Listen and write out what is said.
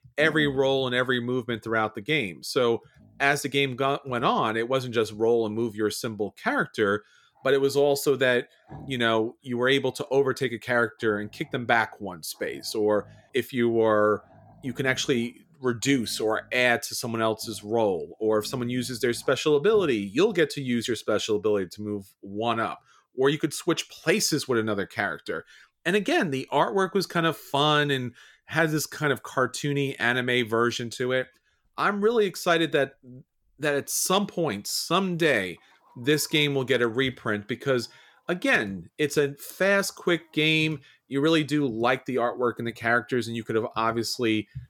every roll and every movement throughout the game. So as the game got, went on, it wasn't just roll and move your symbol character, but it was also that you know you were able to overtake a character and kick them back one space or if you were you can actually reduce or add to someone else's role or if someone uses their special ability you'll get to use your special ability to move one up or you could switch places with another character and again the artwork was kind of fun and has this kind of cartoony anime version to it i'm really excited that that at some point someday this game will get a reprint because again it's a fast quick game you really do like the artwork and the characters and you could have obviously